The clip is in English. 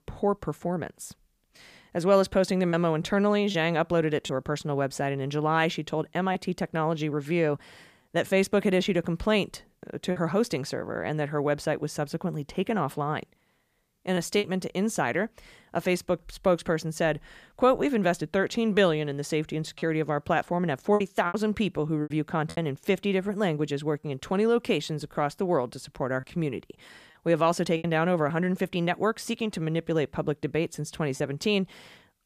poor performance. As well as posting the memo internally, Zhang uploaded it to her personal website. And in July, she told MIT Technology Review that Facebook had issued a complaint to her hosting server and that her website was subsequently taken offline in a statement to insider a facebook spokesperson said quote we've invested 13 billion in the safety and security of our platform and have 40,000 people who review content in 50 different languages working in 20 locations across the world to support our community we have also taken down over 150 networks seeking to manipulate public debate since 2017